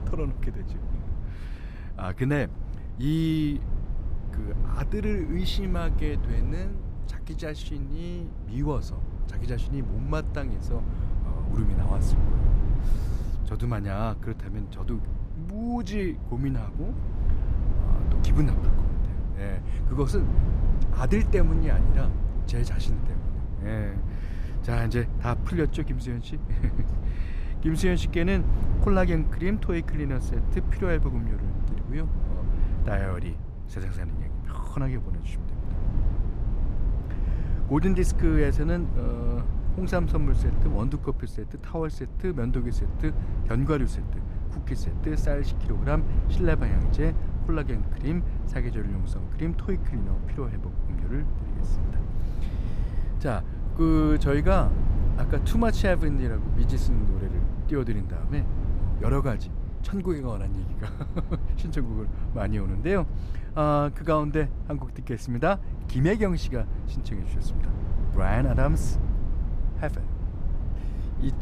털어놓게 되죠. 예. 아, 근데, 이, 그 아들을 의심하게 되는 자기 자신이 미워서 자기 자신이 못마땅해서 어, 울음이 나왔을 거예요. 저도 만약 그렇다면 저도 무지 고민하고 어, 또 기분 나쁠 것 같아요. 예, 그것은 아들 때문이 아니라 제 자신 때문에. 예. 자, 이제 다 풀렸죠, 김수연 씨? 김수연 씨께는 콜라겐 크림, 토이 클리너 세트, 피로알보 음료를 드리고요. 어, 다이어리. 세상 사는 이야기 편하게 보내주시면 됩니다. 골든 디스크에서는 어, 홍삼 선물 세트, 원두 커피 세트, 타월 세트, 면도기 세트, 견과류 세트, 쿠키 세트, 쌀 10kg, 실내방향제, 콜라겐 크림, 사계절용 성크림 토이 클리너, 피로회복 음료를 드리겠습니다. 자, 그 저희가 아까 Too Much Heaven이라고 미지 스는 노래를 띄워드린 다음에 어, 여러 가지 천국에 가 원한 얘기가 신청곡로 많이 오는데요. 아그 가운데 한곡 듣겠습니다. 김혜경 씨가 신청해 주셨습니다. 브라이언 아담스, Heaven.